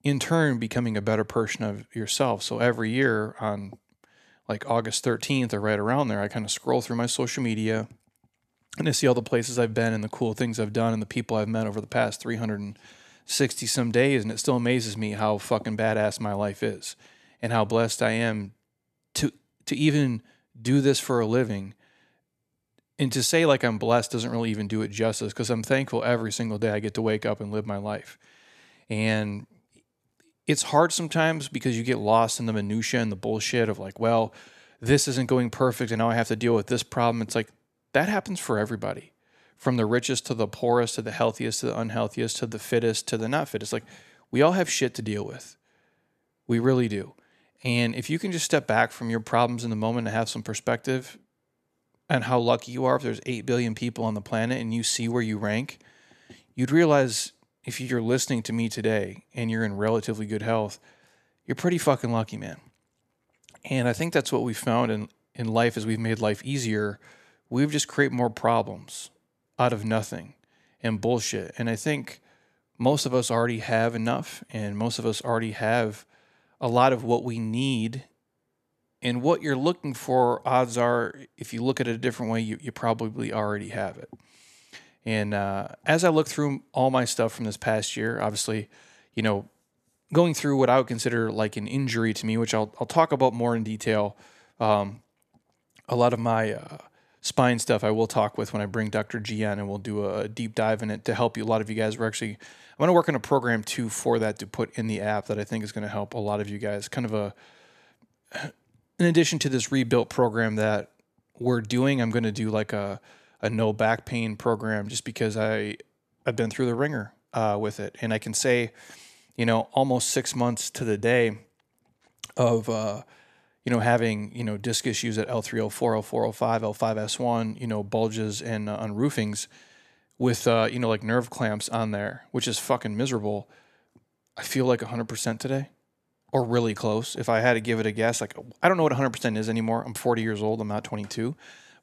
in turn becoming a better person of yourself. So every year on like August 13th or right around there, I kind of scroll through my social media and I see all the places I've been and the cool things I've done and the people I've met over the past 300 and 60 some days and it still amazes me how fucking badass my life is and how blessed I am to to even do this for a living and to say like I'm blessed doesn't really even do it justice cuz I'm thankful every single day I get to wake up and live my life and it's hard sometimes because you get lost in the minutia and the bullshit of like well this isn't going perfect and now I have to deal with this problem it's like that happens for everybody from the richest to the poorest, to the healthiest, to the unhealthiest, to the fittest, to the not-fittest. it's like, we all have shit to deal with. we really do. and if you can just step back from your problems in the moment and have some perspective on how lucky you are if there's 8 billion people on the planet and you see where you rank, you'd realize if you're listening to me today and you're in relatively good health, you're pretty fucking lucky, man. and i think that's what we've found in, in life as we've made life easier. we've just created more problems out of nothing and bullshit. And I think most of us already have enough and most of us already have a lot of what we need. And what you're looking for, odds are if you look at it a different way, you, you probably already have it. And uh as I look through all my stuff from this past year, obviously, you know, going through what I would consider like an injury to me, which I'll I'll talk about more in detail. Um a lot of my uh spine stuff I will talk with when I bring Dr. Gn and we'll do a, a deep dive in it to help you. A lot of you guys were actually I'm gonna work on a program too for that to put in the app that I think is going to help a lot of you guys. Kind of a in addition to this rebuilt program that we're doing, I'm gonna do like a a no back pain program just because I, I've been through the ringer uh with it. And I can say, you know, almost six months to the day of uh you know having you know disc issues at l3 l4 l 5s s1 you know bulges and unroofings uh, with uh, you know like nerve clamps on there which is fucking miserable i feel like 100% today or really close if i had to give it a guess like i don't know what 100% is anymore i'm 40 years old i'm not 22